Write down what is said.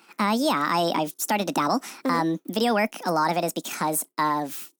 uh, yeah, I, I've started to dabble. Mm-hmm. Um, video work, a lot of it is because of